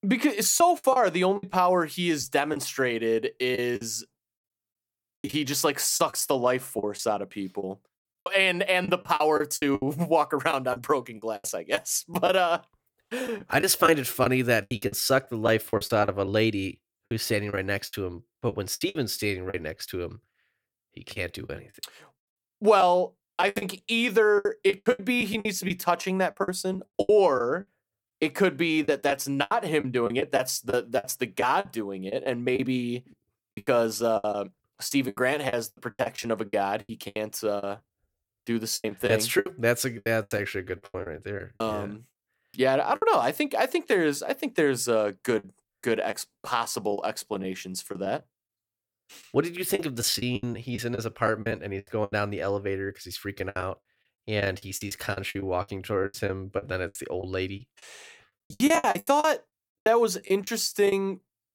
because so far the only power he has demonstrated is he just like sucks the life force out of people and and the power to walk around on broken glass i guess but uh i just find it funny that he can suck the life force out of a lady who's standing right next to him but when steven's standing right next to him he can't do anything well i think either it could be he needs to be touching that person or it could be that that's not him doing it that's the that's the god doing it and maybe because uh steven grant has the protection of a god he can't uh do the same thing. That's true. That's a that's actually a good point right there. Um, yeah. yeah I don't know. I think I think there's I think there's a uh, good good ex- possible explanations for that. What did you think of the scene? He's in his apartment and he's going down the elevator because he's freaking out, and he sees kanshu walking towards him. But then it's the old lady. Yeah, I thought that was interesting.